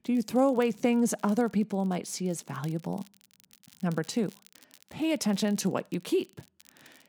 Do you throw away things other people might see as valuable? Number two, pay attention to what you keep.